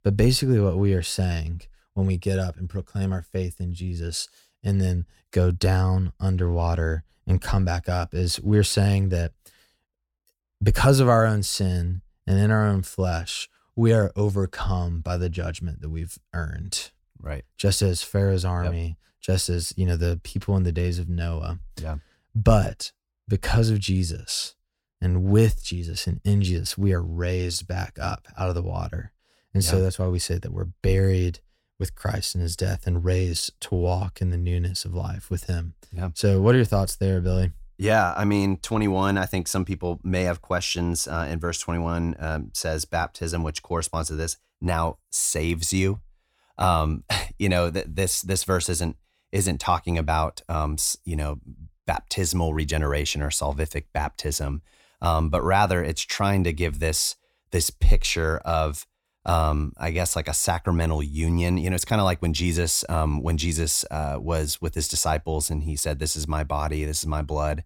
but basically, what we are saying when we get up and proclaim our faith in Jesus and then go down underwater and come back up is we're saying that because of our own sin and in our own flesh, we are overcome by the judgment that we've earned right just as Pharaoh's army yep. just as you know the people in the days of Noah yeah but because of Jesus and with Jesus and in Jesus we are raised back up out of the water and yep. so that's why we say that we're buried with Christ in his death and raised to walk in the newness of life with him yep. so what are your thoughts there billy yeah i mean 21 i think some people may have questions uh, in verse 21 um, says baptism which corresponds to this now saves you um, you know th- this this verse isn't isn't talking about um, you know baptismal regeneration or salvific baptism um, but rather it's trying to give this this picture of um, I guess like a sacramental union you know it's kind of like when Jesus um, when Jesus uh, was with his disciples and he said, this is my body, this is my blood,